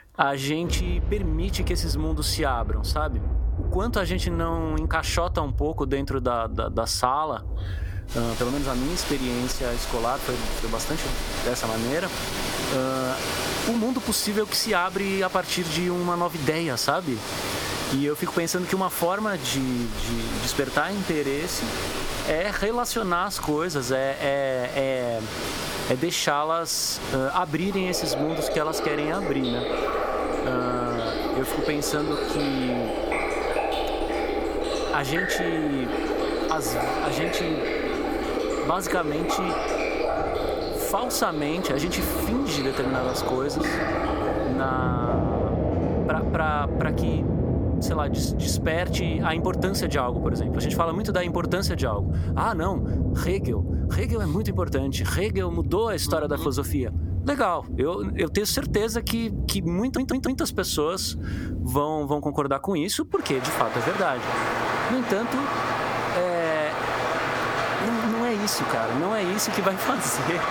a gente permite que esses mundos se abram, sabe? O quanto a gente não encaixota um pouco dentro da, da, da sala Uh, pelo menos a minha experiência escolar foi, foi bastante dessa maneira uh, o mundo possível que se abre a partir de uma nova ideia, sabe? e eu fico pensando que uma forma de, de despertar interesse é relacionar as coisas é é, é, é deixá-las uh, abrirem esses mundos que elas querem abrir, né uh, eu fico pensando que a gente as, a gente Basicamente, falsamente, a gente finge determinadas coisas na... para que, sei lá, des- desperte a importância de algo, por exemplo. A gente fala muito da importância de algo. Ah, não. Hegel. Hegel é muito importante. Hegel mudou a história uhum. da filosofia. Legal. Eu, eu tenho certeza que, que muitas pessoas vão, vão concordar com isso, porque, de fato, é verdade. No entanto, é... Não, não é isso cara não é isso que vai fazer